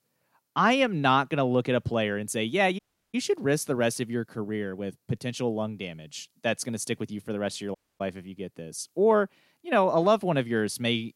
i am not going to look at a player and say yeah you should risk the rest of your career with potential lung damage that's going to stick with you for the rest of your life if you get this or you know a loved one of yours may